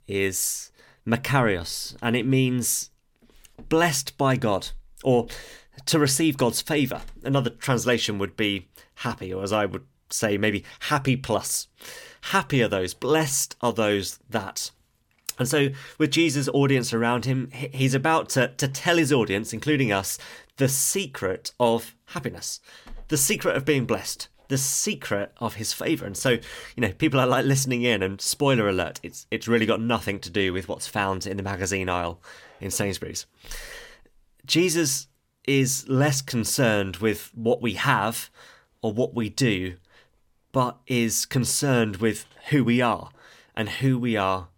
is Makarios, and it means blessed by God. Or to receive God's favor. Another translation would be happy, or as I would say, maybe happy plus. Happy are those. Blessed are those that. And so with Jesus' audience around him, he's about to, to tell his audience, including us, the secret of happiness. The secret of being blessed. The secret of his favor. And so, you know, people are like listening in and spoiler alert, it's it's really got nothing to do with what's found in the magazine aisle in Sainsbury's. Jesus is less concerned with what we have or what we do, but is concerned with who we are and who we are